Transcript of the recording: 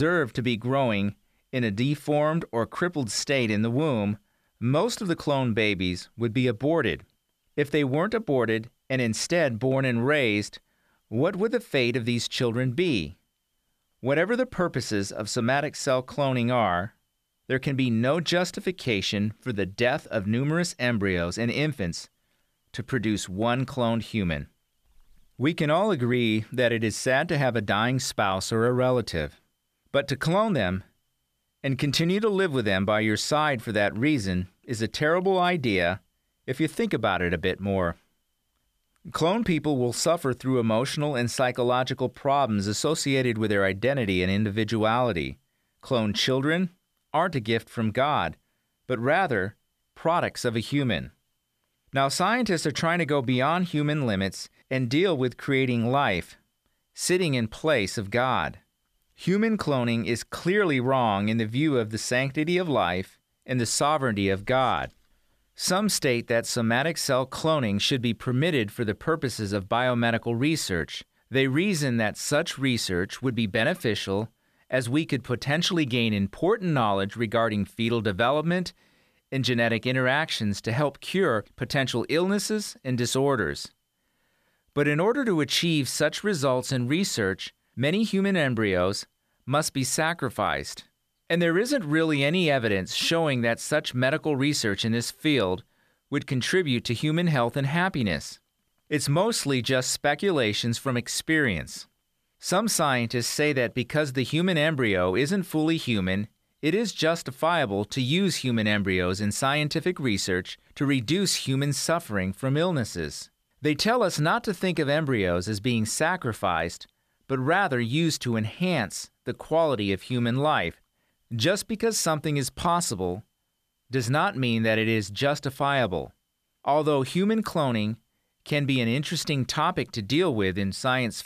to be growing in a deformed or crippled state in the womb most of the cloned babies would be aborted if they weren't aborted and instead born and raised, what would the fate of these children be? Whatever the purposes of somatic cell cloning are, there can be no justification for the death of numerous embryos and infants to produce one cloned human. We can all agree that it is sad to have a dying spouse or a relative, but to clone them and continue to live with them by your side for that reason is a terrible idea if you think about it a bit more. Clone people will suffer through emotional and psychological problems associated with their identity and individuality. Clone children aren't a gift from God, but rather products of a human. Now, scientists are trying to go beyond human limits and deal with creating life, sitting in place of God. Human cloning is clearly wrong in the view of the sanctity of life and the sovereignty of God. Some state that somatic cell cloning should be permitted for the purposes of biomedical research. They reason that such research would be beneficial as we could potentially gain important knowledge regarding fetal development and genetic interactions to help cure potential illnesses and disorders. But in order to achieve such results in research, many human embryos must be sacrificed. And there isn't really any evidence showing that such medical research in this field would contribute to human health and happiness. It's mostly just speculations from experience. Some scientists say that because the human embryo isn't fully human, it is justifiable to use human embryos in scientific research to reduce human suffering from illnesses. They tell us not to think of embryos as being sacrificed, but rather used to enhance the quality of human life. Just because something is possible does not mean that it is justifiable. Although human cloning can be an interesting topic to deal with in science